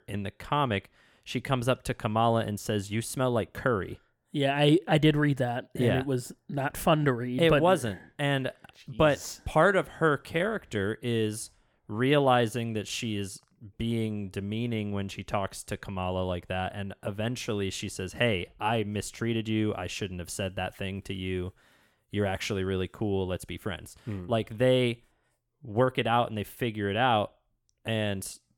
in the comic, she comes up to Kamala and says, You smell like curry. Yeah, I, I did read that yeah. and it was not fun to read. It but... wasn't. And Jeez. but part of her character is realizing that she is being demeaning when she talks to Kamala like that. And eventually she says, Hey, I mistreated you. I shouldn't have said that thing to you you're actually really cool. Let's be friends. Mm. Like they work it out and they figure it out and